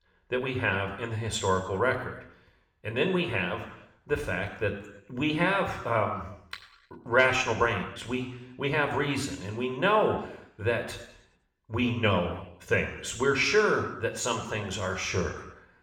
that we have in the historical record, and then we have the fact that. We have um, rational brains. We, we have reason. And we know that we know things. We're sure that some things are sure.